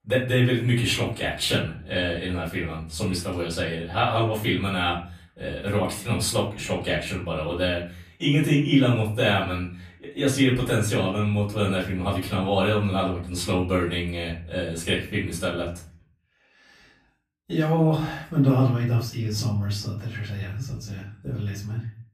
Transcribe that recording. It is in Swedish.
det är väldigt mycket slock action uh, i den här filmen. Som i vad säger. Halva filmen är uh, rakt inom slock action bara. Och det är ingenting illa mot det. Men jag ser potentialen mot vad den här filmen hade kunnat vara. Om den hade varit en slow burning uh, skräckfilm istället. Ja, men då hade man ju inte haft Steven Sommers så att, det säga. så att säga. Det är väl det som är...